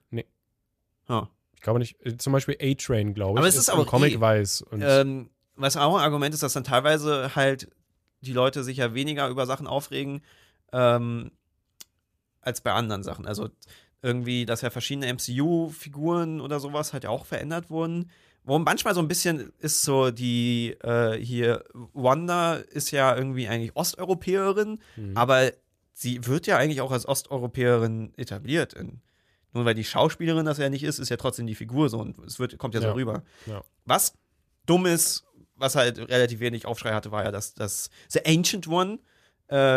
Nee. Oh. Ich glaube nicht, zum Beispiel A-Train, glaube ich. Aber es ist, ist auch Comic-Weiß e- und ähm, Was auch ein Argument ist, dass dann teilweise halt die Leute sich ja weniger über Sachen aufregen ähm, als bei anderen Sachen. Also irgendwie, dass ja verschiedene MCU-Figuren oder sowas halt auch verändert wurden. Warum manchmal so ein bisschen ist so die äh, hier Wanda ist ja irgendwie eigentlich Osteuropäerin, hm. aber sie wird ja eigentlich auch als Osteuropäerin etabliert. In, nur weil die Schauspielerin das ja nicht ist, ist ja trotzdem die Figur so und es wird, kommt ja, ja so rüber. Ja. Was dumm ist, was halt relativ wenig Aufschrei hatte, war ja, dass das The Ancient One